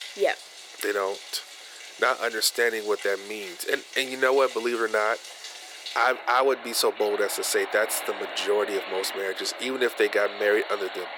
Yeah, they don't not understanding what that means. And and you know what? Believe it or not. I, I would be so bold as to say that's the majority of most marriages, even if they got married under the